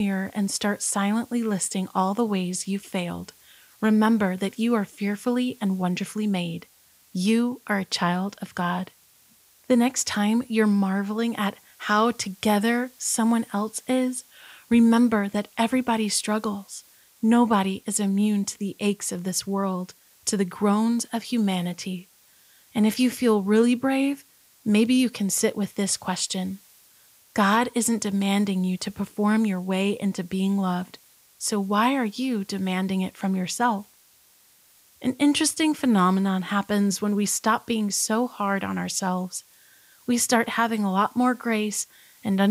and start silently listing all the ways you've failed, remember that you are fearfully and wonderfully made. You are a child of God. The next time you're marveling at how together someone else is, remember that everybody struggles. Nobody is immune to the aches of this world, to the groans of humanity. And if you feel really brave, maybe you can sit with this question. God isn't demanding you to perform your way into being loved. So why are you demanding it from yourself? An interesting phenomenon happens when we stop being so hard on ourselves. We start having a lot more grace and